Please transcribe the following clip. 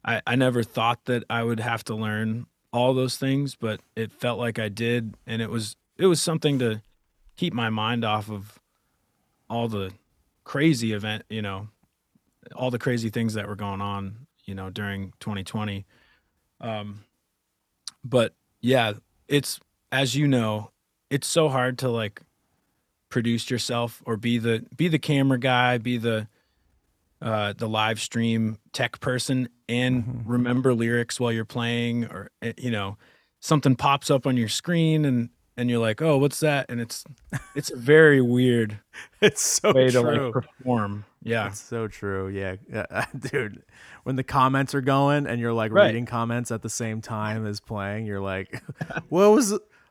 I I never thought that I would have to learn all those things, but it felt like I did and it was it was something to keep my mind off of all the crazy event, you know, all the crazy things that were going on, you know, during 2020. Um but yeah, it's as you know it's so hard to like produce yourself or be the be the camera guy be the uh the live stream tech person and mm-hmm. remember lyrics while you're playing or you know something pops up on your screen and and you're like oh what's that and it's it's a very weird it's, so way to like perform. Yeah. it's so true yeah so true yeah dude when the comments are going and you're like right. reading comments at the same time as playing you're like what was